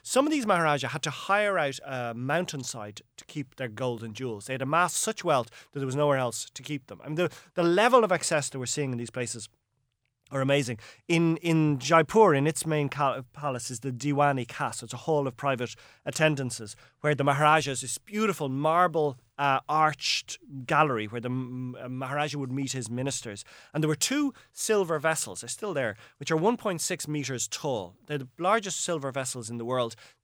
some of these maharaja had to hire out a uh, mountainside to keep their gold and jewels they had amassed such wealth that there was nowhere else to keep them i mean the, the level of excess that we're seeing in these places are amazing in in jaipur in its main cal- palace is the diwani castle it's a hall of private attendances where the maharaja is this beautiful marble uh, arched gallery where the uh, maharaja would meet his ministers and there were two silver vessels they're still there which are 1.6 meters tall they're the largest silver vessels in the world